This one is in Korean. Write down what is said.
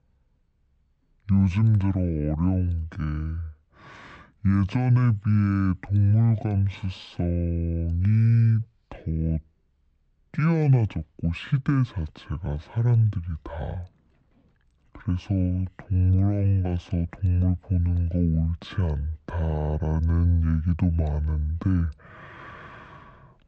요즘 들어 어려운 게 예전에 비해 동물 감수성이 더 뛰어나졌고 시대 자체가 사람들이 다. 그래서 동물원 가서 동물 보는 거 옳지 않다라는 얘기도 많은데